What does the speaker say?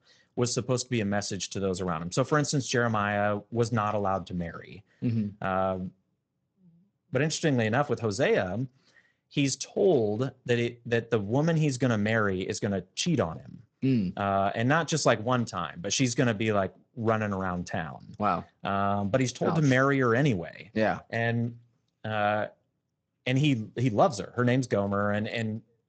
was supposed to be a message to those around them. So, for instance, Jeremiah was not allowed to marry, mm-hmm. uh, but interestingly enough, with Hosea, he's told that it that the woman he's going to marry is going to cheat on him, mm. uh, and not just like one time, but she's going to be like running around town. Wow. Um, but he's told Ouch. to marry her anyway. Yeah. And uh and he he loves her. Her name's Gomer and and